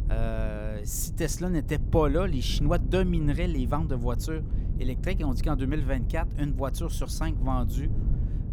si Tesla n'était pas là, les Chinois domineraient les ventes de voitures électriques. Et on dit qu'en 2024, une voiture sur cinq vendue